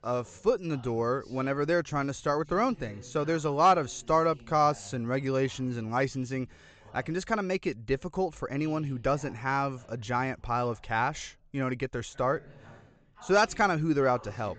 a foot in the door whenever they're trying to start with their own things so there's a lot of startup costs and regulations and licensing i can just kind of make it difficult for anyone who doesn't have a giant pile of cash you know to get their start so that's kind of who they're out to